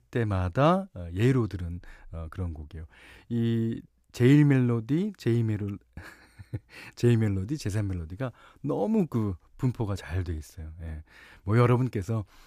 예로 들은 그런 곡이요. 에이 제일 멜로디, 제이 멜로 제이 멜로디, 제삼 멜로디가 너무 그 분포가 잘돼 있어요. 예. 뭐 여러분께서